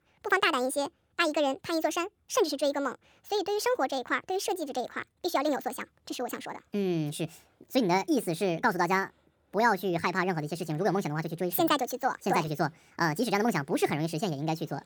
。不妨大胆一些，爱一个人，攀一座山，甚至是追一个梦。所以，对于生活这一块儿，对于设计者这一块儿，必须要另有所想。这是我想说的。嗯，是。所以你的意思是告诉大家？不要去害怕任何的一些事情，如果有梦想的话，就去追，现在就去做，现在就去做。呃，即使这样的梦想不是很容易实现，也应该去做